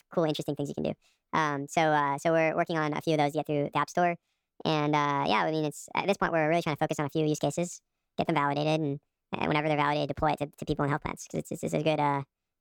cool, interesting things you can do. Um, so, uh, so we're working on a few of those to get through the app store. And uh, yeah, I mean, it's at this point we're really trying to focus on a few use cases, get them validated, and, and whenever they're validated, deploy it to, to people in health plans because it's, it's it's a good uh,